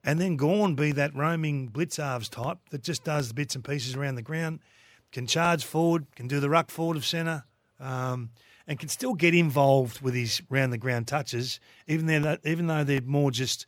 and then gorn be that roaming blitz arves type that just does the bits and pieces around the ground, can charge forward, can do the ruck forward of centre, um, and can still get involved with his round-the-ground touches, even though, even though they're more just,